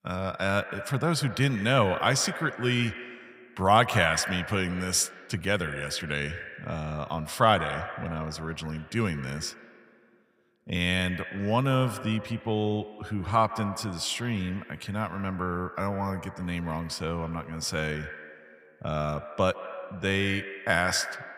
uh, uh, for those who didn't know, I secretly broadcast me putting this together yesterday uh, on Friday when I was originally doing this. And one of the people who hopped into the stream, I cannot remember. I don't want to get the name wrong. So I'm not going to say. Uh, but they asked